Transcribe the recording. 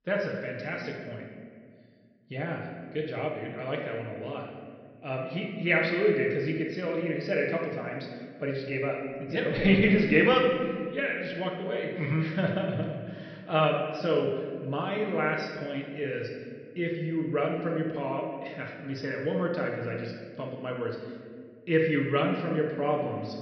That's a fantastic point. Yeah, good job, dude. I like that one a lot. Um, he he absolutely did because you could see. You know, he said it a couple times, but he just gave up and yep. said, "Okay." You know? he just gave up. Yeah, just walked away. Mm-hmm. um, so my last point is. If you run from your pop, pa- let me say that one more time because I just fumbled my words. If you run from your problems,